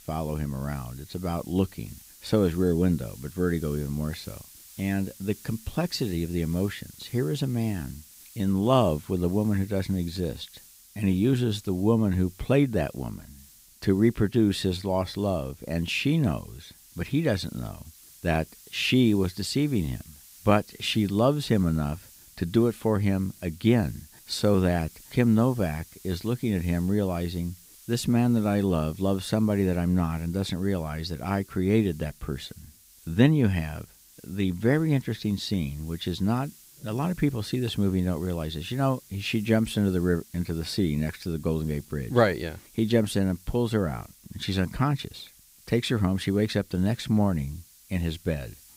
follow him around. It's about looking. So is Rear Window, but Vertigo even more so. And the complexity of the emotions. Here is a man in love with a woman who doesn't exist, and he uses the woman who played that woman to reproduce his lost love. And she knows, but he doesn't know, that she was deceiving him. But she loves him enough to do it for him again, so that Kim Novak is looking at him, realizing this man that I love loves somebody that I'm not and doesn't realize that I created that person. Then you have. The very interesting scene, which is not, a lot of people see this movie and don't realize this. You know, she jumps into the river, into the sea next to the Golden Gate Bridge. Right, yeah. He jumps in and pulls her out. and She's unconscious. Takes her home. She wakes up the next morning in his bed.